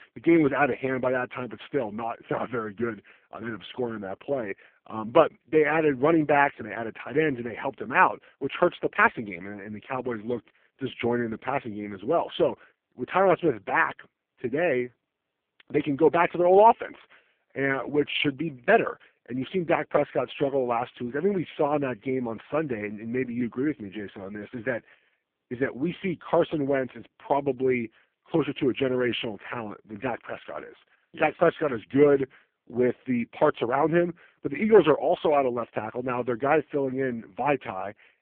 the game was out of hand by that time. But still, not not very good. Uh, they ended up scoring that play, um, but they added running backs and they added tight ends and they helped him out, which hurts the passing game. And, and the Cowboys looked disjointed in the passing game as well. So with Tyron Smith back today, they can go back to their old offense. Uh, which should be better. And you've seen Dak Prescott struggle the last two weeks. I think we saw in that game on Sunday and, and maybe you agree with me Jason on this is that is that we see Carson Wentz is probably closer to a generational talent than Dak Prescott is. Yes. Dak Prescott is good with the parts around him, but the Eagles are also out of left tackle. Now their guy filling in, Vitai,